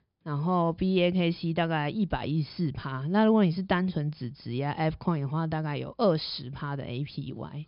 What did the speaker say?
然后 BAKC 大概一百一十四趴。那如果你是单纯只质押 Fcoin 的话，大概有二十趴的 APY